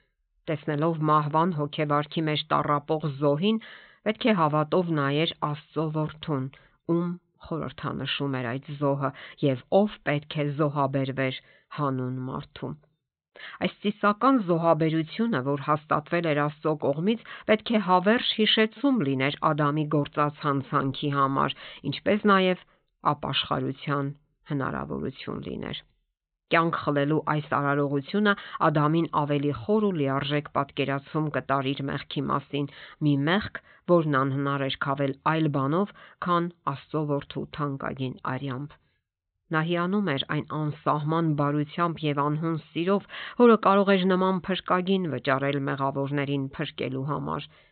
տեսնելով մահվան հոգևարքի մեջ տարապող զոհին պետք է հավատով նայեր աստծո որթուն ում հորը տանշում էր այդ զոհը եւ ով պետք է զոհաբերվեր հանուն մարդու։ Այս տիսական զոհաբերությունը, որ հաստատվել էր Աստծո կողմից, պետք է հավերժ հիշեցում լիներ Ադամի горծած հանցանքի համար, ինչպես նաեւ ապաշխարության հնարավորություն լիներ։ Կանք խղելու այս արարողությունը Ադամին ավելի խոր ու լիարժեք պատկերացում կտար իր մեղքի մասին՝ մի մեղք, որ նան հնար էր քავել այլ բանով, քան Աստծո ворթու ཐանկագին արյամբ։ Նահիանում է այն անսահման բարությամբ եւ անհուն սիրով, որը կարող էր նոման փրկაგին վճարել մեղավորներին փրկելու համար։